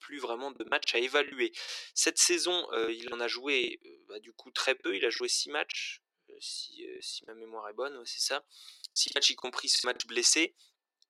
plus vraiment de matchs à évaluer. Cette saison il en a joué du coup très peu. Il a joué six matchs si, si ma mémoire est bonne, c'est ça. Six matchs y compris ce match blessé.